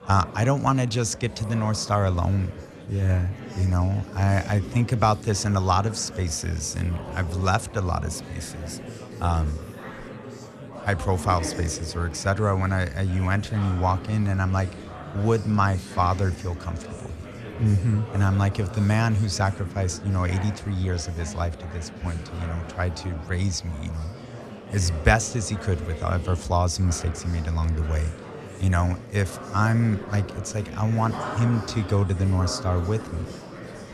uh, I don't want to just get to the North Star alone yeah you know i i think about this in a lot of spaces and i've left a lot of spaces um, high profile spaces or etc when i uh, you enter and you walk in and i'm like would my father feel comfortable here mm-hmm. and i'm like if the man who sacrificed you know 83 years of his life to this point to you know try to raise me you know as best as he could with other flaws and mistakes he made along the way you know, if I'm like, it's like, I want him to go to the North Star with me,